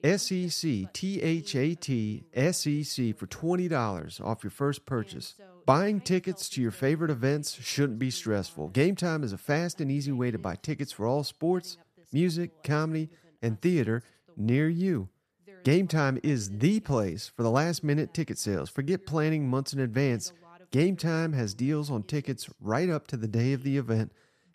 S-E-C, T-H-A-T S-E-C for $20 off your first purchase. Buying tickets to your favorite events shouldn't be stressful. GameTime is a fast and easy way to buy tickets for all sports, music, comedy, and theater near you. GameTime is the place for the last-minute ticket sales. Forget planning months in advance. Game Time has deals on tickets right up to the day of the event.